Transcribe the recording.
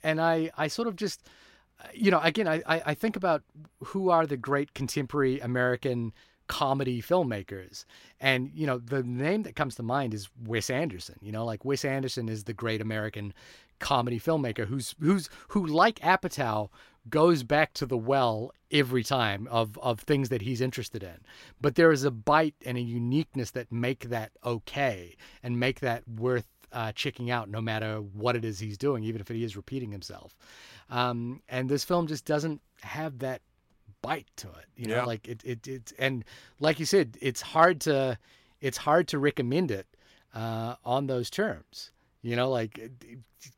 and i i sort of just you know again i i think about who are the great contemporary american comedy filmmakers and you know the name that comes to mind is wes anderson you know like wes anderson is the great american comedy filmmaker who's, who's, who like Apatow goes back to the well every time of, of, things that he's interested in. But there is a bite and a uniqueness that make that okay. And make that worth, uh, checking out no matter what it is he's doing, even if he is repeating himself. Um, and this film just doesn't have that bite to it. You yeah. know, like it, it, it's, and like you said, it's hard to, it's hard to recommend it, uh, on those terms, you know, like, it,